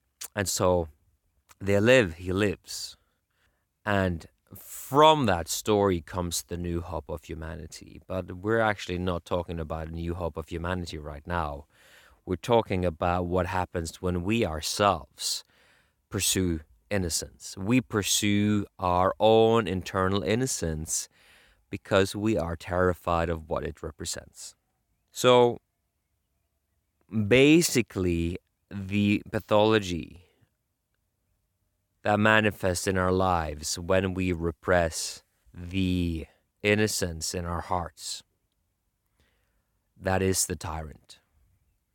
and so they live he lives and from that story comes the new hope of humanity, but we're actually not talking about a new hope of humanity right now. We're talking about what happens when we ourselves pursue innocence. We pursue our own internal innocence because we are terrified of what it represents. So basically, the pathology. That manifests in our lives when we repress the innocence in our hearts. That is the tyrant.